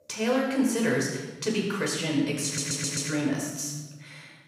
Taylor considers to be Christian extremists.